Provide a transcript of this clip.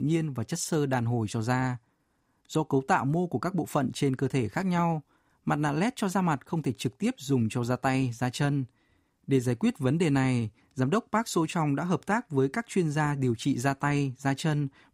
nhiên và chất sơ đàn hồi cho da. Do cấu tạo mô của các bộ phận trên cơ thể khác nhau, mặt nạ LED cho da mặt không thể trực tiếp dùng cho da tay, da chân, để giải quyết vấn đề này, giám đốc Park So-chong đã hợp tác với các chuyên gia điều trị da tay, da chân